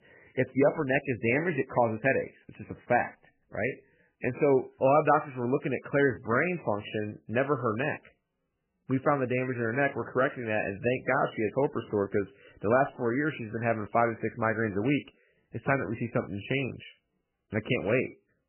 If the upper neck is damaged, it causes headaches. It's just a fact, right? And so a lot of doctors were looking at Claire's brain function, never her neck. We found the damage in her neck, we're correcting that, and thank God she has hope restored because the last four years she's been having five or six migraines a week. It's time that we see something change. I can't wait.